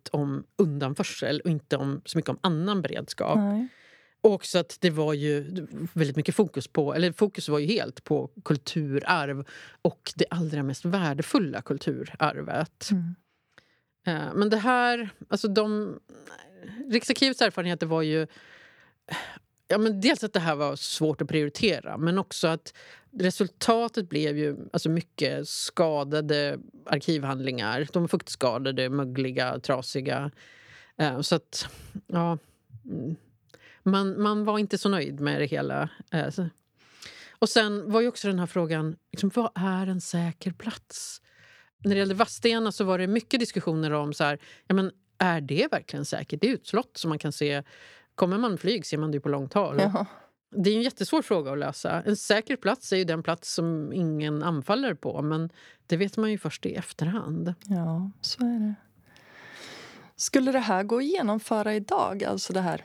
om undanförsel och inte om, så mycket om annan beredskap. Nej. Och så att det var ju väldigt mycket fokus på... eller Fokus var ju helt på kulturarv och det allra mest värdefulla kulturarvet. Mm. Men det här... alltså de, Riksarkivets erfarenheter var ju... Ja, men dels att det här var svårt att prioritera men också att resultatet blev ju, alltså mycket skadade arkivhandlingar. De var fuktskadade, mögliga, trasiga. Så att... Ja, man, man var inte så nöjd med det hela. Och Sen var ju också den här frågan... Liksom, vad är en säker plats? När det gällde Vastena så var det mycket diskussioner om... Så här, ja, men är det verkligen säkert? Det är ett slott som man kan se Kommer man flyg ser man det ju på långt håll. Det är en jättesvår fråga. att lösa. En säker plats är ju den plats som ingen anfaller på. Men det vet man ju först i efterhand. Ja, så är det. Skulle det här gå att genomföra idag, alltså det här